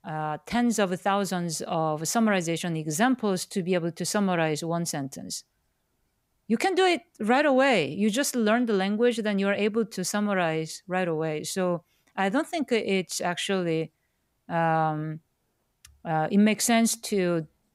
Uh, tens of thousands of summarization examples to be able to summarize one sentence. You can do it right away. You just learn the language, then you're able to summarize right away. So I don't think it's actually, um, uh, it makes sense to